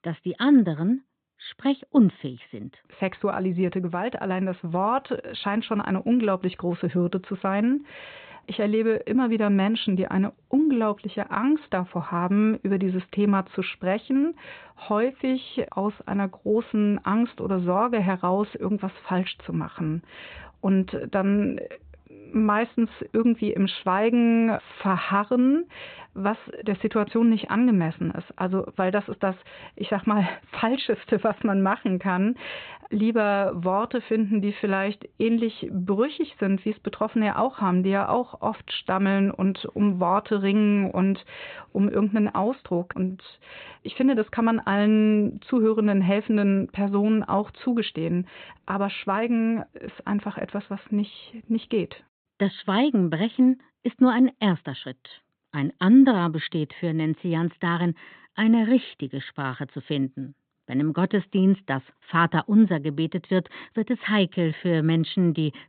dass die anderen sprechunfähig sind. Sexualisierte Gewalt, allein das Wort, scheint schon eine unglaublich große Hürde zu sein. Ich erlebe immer wieder Menschen, die eine unglaubliche Angst davor haben, über dieses Thema zu sprechen, häufig aus einer großen Angst oder Sorge heraus, irgendwas falsch zu machen. Und dann meistens irgendwie im Schweigen verharren, was der Situation nicht angemessen ist. Also, weil das ist das, ich sag mal, Falscheste, was man machen kann. Lieber Worte finden, die vielleicht ähnlich brüchig sind, wie es Betroffene ja auch haben, die ja auch oft stammeln und um Worte ringen und um irgendeinen Ausdruck. Und ich finde, das kann man allen zuhörenden, helfenden Personen auch zugestehen. Aber Schweigen ist einfach etwas, was nicht, nicht, geht. Das Schweigen brechen ist nur ein erster Schritt. Ein anderer besteht für Nancy Jans darin, eine richtige Sprache zu finden. Wenn im Gottesdienst das Vaterunser gebetet wird, wird es heikel für Menschen, die